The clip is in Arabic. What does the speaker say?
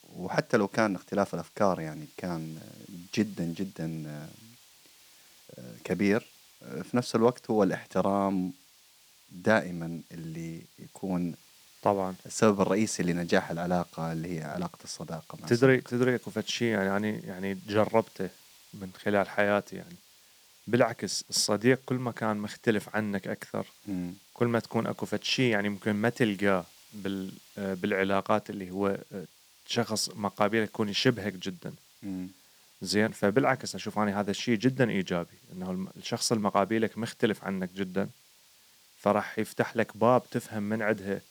وحتى لو كان اختلاف الافكار يعني كان جدا جدا كبير في نفس الوقت هو الاحترام دائما اللي يكون طبعا السبب الرئيسي لنجاح العلاقه اللي هي علاقه الصداقه تدري تدري اكو شيء يعني يعني جربته من خلال حياتي يعني بالعكس الصديق كل ما كان مختلف عنك اكثر مم. كل ما تكون اكو شيء يعني ممكن ما تلقاه بالعلاقات اللي هو شخص مقابل يكون شبهك جدا زين فبالعكس اشوف يعني هذا الشيء جدا ايجابي انه الشخص المقابلك مختلف عنك جدا فراح يفتح لك باب تفهم من عندها